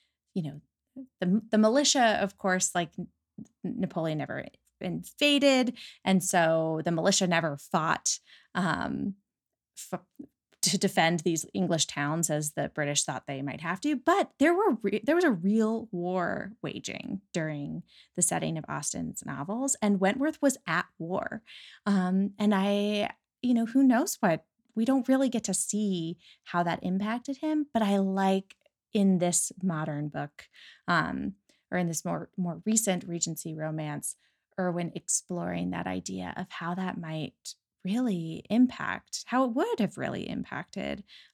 you know the the militia of course like Napoleon never invaded and so the militia never fought um f- to defend these english towns as the british thought they might have to but there were re- there was a real war waging during the setting of austin's novels and wentworth was at war um and i you know who knows what we don't really get to see how that impacted him but i like in this modern book, um, or in this more more recent Regency romance, Irwin exploring that idea of how that might really impact, how it would have really impacted